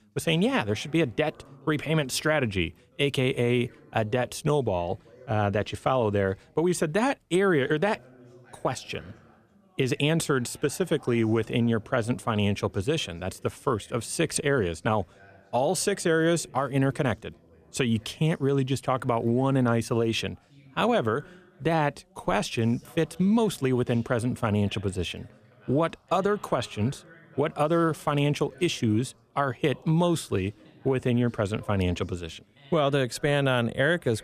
by saying yeah there should be a debt repayment strategy aka a debt snowball uh, that you follow there but we said that area or that question is answered specifically within your present financial position that's the first of six areas now all six areas are interconnected so you can't really just talk about one in isolation however that question fits mostly within present financial position what other questions what other financial issues are hit mostly within your present financial position well to expand on erica's